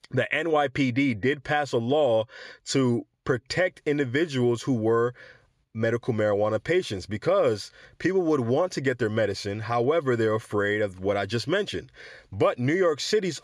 that NYPD did pass a law to protect individuals who were. Medical marijuana patients because people would want to get their medicine, however, they're afraid of what I just mentioned. But New York City's